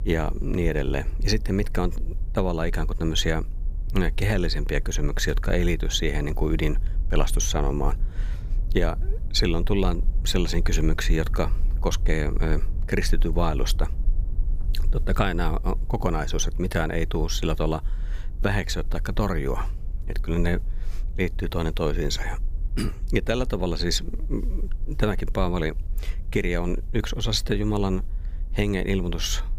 ja niin edelleen. Ja sitten mitkä on tavallaan ikään kuin tämmöisiä kehällisempiä kysymyksiä, jotka ei liity siihen niin kuin ydin Ja silloin tullaan sellaisiin kysymyksiin, jotka koskee ö, kristityn vaellusta. Totta kai nämä on kokonaisuus, että mitään ei tule sillä tavalla väheksiä tai torjua. Että kyllä ne liittyy toinen toisiinsa. Ja tällä tavalla siis tämäkin Paavali Kirja on yksi osa Jumalan hengen